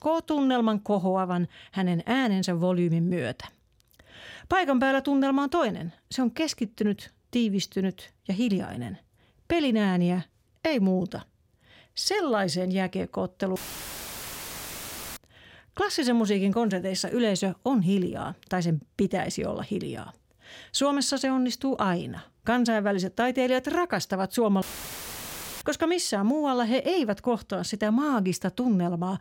tunnelman kohoavan hänen äänensä volyymin myötä. Paikan päällä tunnelma on toinen. Se on keskittynyt, tiivistynyt ja hiljainen. Pelin ääniä, ei muuta. Sellaiseen jääkiekootteluun Klassisen musiikin konserteissa yleisö on hiljaa, tai sen pitäisi olla hiljaa. Suomessa se onnistuu aina. Kansainväliset taiteilijat rakastavat suomalaista koska missään muualla he eivät kohtaa sitä maagista tunnelmaa,